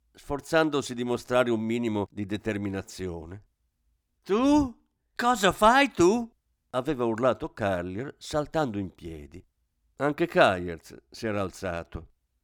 sforzandosi di mostrare un minimo di determinazione. Tu? Cosa fai tu? Aveva urlato Carlier, saltando in piedi. Anche Kayer si era alzato.